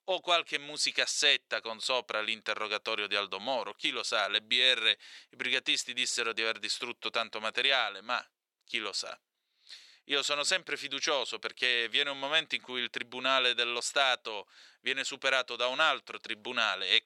o qualche musicassetta con sopra l'interrogatorio di Aldo Moro. Chi lo sa? Le BR, i brigatisti dissero di aver distrutto tanto materiale, ma chi lo sa? Io sono sempre fiducioso perché viene un momento in cui il tribunale dello Stato viene superato da un altro tribunale e